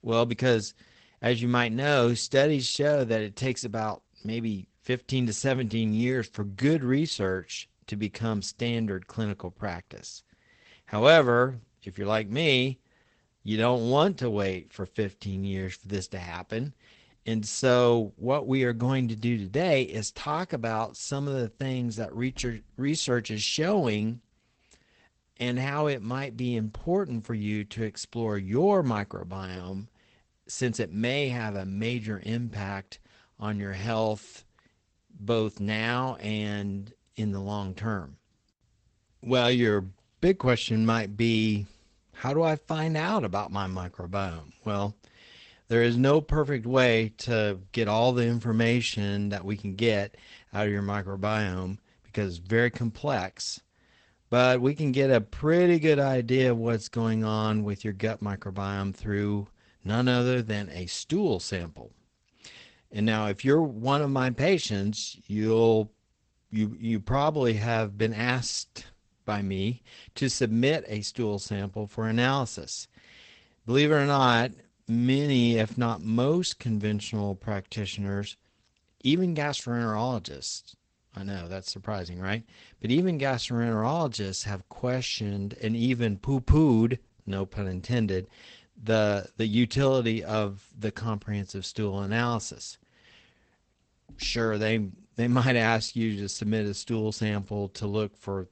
Well, because as you might know, studies show that it takes about maybe 15 to 17 years for good research to become standard clinical practice. However, if you're like me, you don't want to wait for 15 years for this to happen. And so, what we are going to do today is talk about some of the things that research is showing and how it might be important for you to explore your microbiome since it may have a major impact on your health both now and in the long term. Well, you're big question might be how do i find out about my microbiome well there is no perfect way to get all the information that we can get out of your microbiome because it's very complex but we can get a pretty good idea of what's going on with your gut microbiome through none other than a stool sample and now if you're one of my patients you'll you you probably have been asked by me to submit a stool sample for analysis. Believe it or not, many, if not most conventional practitioners, even gastroenterologists I know, that's surprising, right? But even gastroenterologists have questioned and even poo pooed, no pun intended, the the utility of the comprehensive stool analysis. Sure, they they might ask you to submit a stool sample to look for